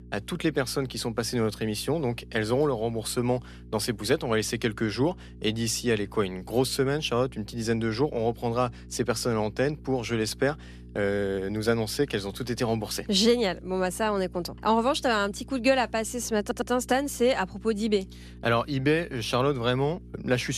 à toutes les personnes qui sont passées dans notre émission. Donc, elles auront le remboursement dans ses boussettes. On va laisser quelques jours. Et d'ici, allez quoi, une grosse semaine, Charlotte, une petite dizaine de jours, on reprendra ces personnes à l'antenne pour, je l'espère, euh, nous annoncer qu'elles ont toutes été remboursées. Génial. Bon, bah ça, on est content En revanche, tu avais un petit coup de gueule à passer ce matin, Stan, c'est à propos d'eBay. Alors, eBay, Charlotte, vraiment, là, je suis